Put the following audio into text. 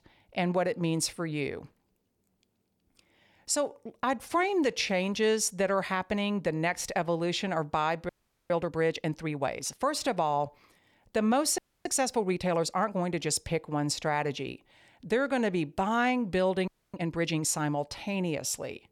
and what it means for you. So, I'd frame the changes that are happening, the next evolution or buy, build, or bridge in three ways. First of all, the most successful retailers aren't going to just pick one strategy, they're going to be buying, building, and bridging simultaneously.